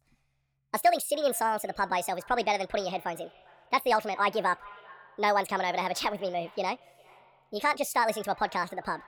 I still think sitting in silence at the pub by yourself is probably better than putting your headphones in. That's the ultimate. I give up. No one's coming over to have a chat with me. Move. You know. You can't just start listening to a podcast at the pub.